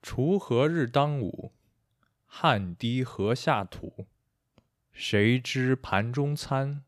Chu dang Han